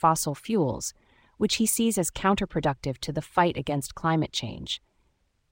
fuels. Which he sees as counterproductive to the fight against climate change.